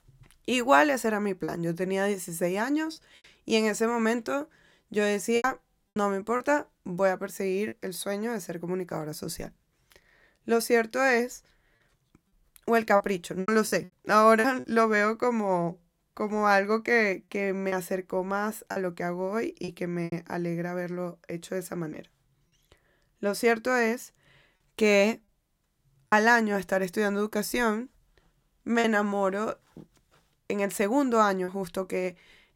Igual ese era mi plan. Yo tenía 16 años y en ese momento yo decía, no me importa, voy a perseguir el sueño de ser comunicadora social. Lo cierto es, o el capricho, no lo sé. Ahora lo veo como, como algo que, que me acercó más a lo que hago hoy y que me alegra haberlo hecho de esa manera. Lo cierto es que... Al año de estar estudiando educación, me enamoro en el segundo año, justo que